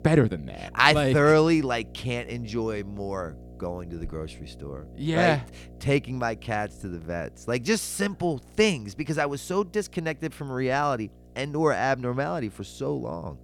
better than that i like, thoroughly like can't enjoy more going to the grocery store yeah like, taking my cats to the vets like just simple things because i was so disconnected from reality and or abnormality for so long